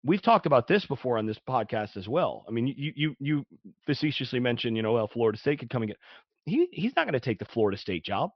We've talked about this before on this podcast as well i mean you you, you facetiously mentioned you know well Florida state could come and get he he's not going to take the Florida state job.